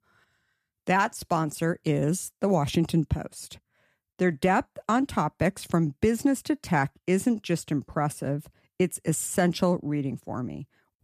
That sponsor is The Washington Post. Their depth on topics from business to tech isn't just impressive, it's essential reading for me.